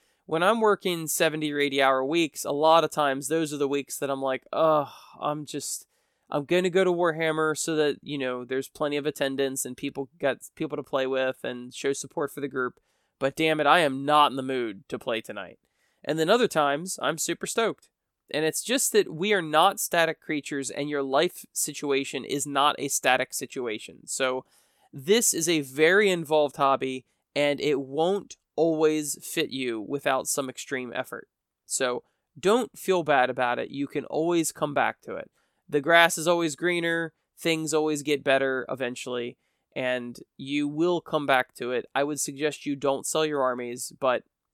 When I'm working 70 or 80 hour weeks, a lot of times those are the weeks that I'm like, oh, I'm just I'm going to go to Warhammer so that, you know, there's plenty of attendance and people got people to play with and show support for the group. But damn it, I am not in the mood to play tonight. And then other times, I'm super stoked. And it's just that we are not static creatures, and your life situation is not a static situation. So, this is a very involved hobby, and it won't always fit you without some extreme effort. So, don't feel bad about it. You can always come back to it. The grass is always greener, things always get better eventually, and you will come back to it. I would suggest you don't sell your armies, but.